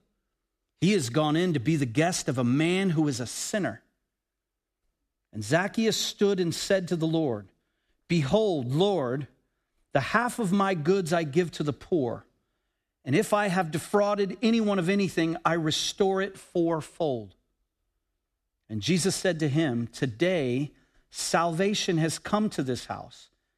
He has gone in to be the guest of a man who is a sinner. And Zacchaeus stood and said to the Lord, Behold, Lord, the half of my goods I give to the poor, and if I have defrauded anyone of anything, I restore it fourfold. And Jesus said to him, Today salvation has come to this house,